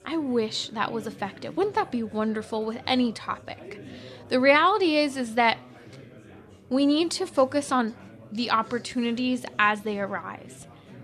I wish that was effective wouldn't that be wonderful with any topic the reality is is that we need to focus on the opportunities as they arise